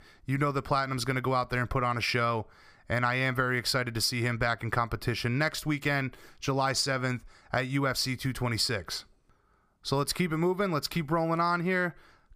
you know that platinum's going to go out there and put on a show and i am very excited to see him back in competition next weekend july 7th at UFC two twenty six. So let's keep it moving. Let's keep rolling on here.